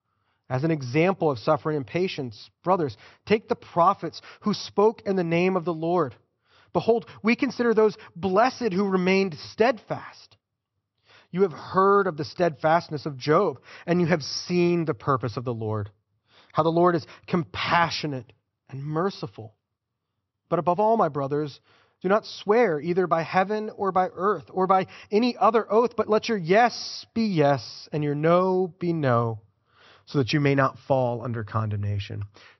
As an example of suffering and patience, brothers, take the prophets who spoke in the name of the Lord. Behold, we consider those blessed who remained steadfast. You have heard of the steadfastness of Job, and you have seen the purpose of the Lord, how the Lord is compassionate and merciful. But above all, my brothers, do not swear either by heaven or by earth or by any other oath, but let your yes be yes and your no be no. So that you may not fall under condemnation.